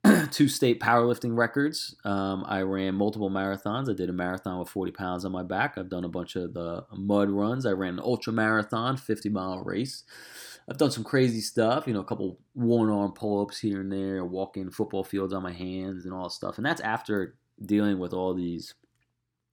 two state powerlifting records. Um, I ran multiple marathons. I did a marathon with 40 pounds on my back. I've done a bunch of the mud runs. I ran an ultra marathon, 50 mile race. I've done some crazy stuff. You know, a couple one arm pull ups here and there. Walking football fields on my hands and all that stuff. And that's after dealing with all these